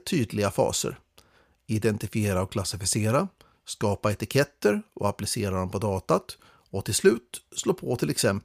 tydliga faser. Identifiera och klassificera, skapa etiketter och applicera dem på datat och till slut slå på till